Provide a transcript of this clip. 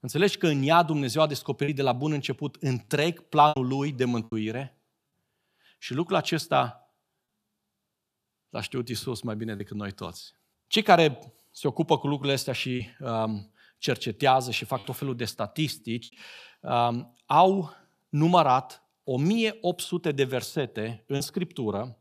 Înțelegi că în ea Dumnezeu a descoperit de la bun început întreg planul lui de mântuire? Și lucrul acesta l-a știut Isus mai bine decât noi toți. Cei care se ocupă cu lucrurile astea și cercetează și fac tot felul de statistici au numărat 1800 de versete în Scriptură,